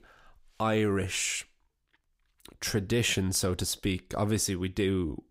Irish tradition, so to speak. Obviously we do